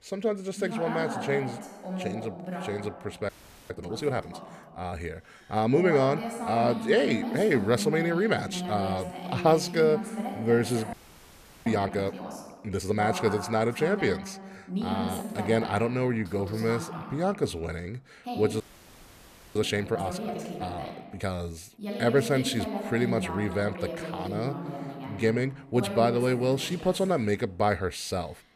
sometimes it just takes one match to change change of, change of perspective but we'll see what happens uh, here uh, moving on uh, hey, hey wrestlemania rematch uh, Asuka versus bianca this is a match because it's not a champions uh, again I don't know where you go from this Bianca's winning which is a shame for Asuka uh, because ever since she's pretty much revamped the Kana gaming which by the way Will she puts on that makeup by herself